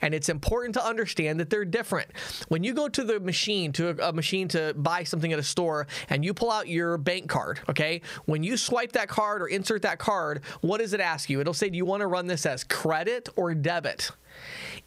And it's important to understand that they're different. When you go to the machine, to a, a machine to buy something at a store and you pull out your bank card, okay? When you swipe that card or insert that card, what does it ask you? It'll say, Do you want to run this as credit or debit?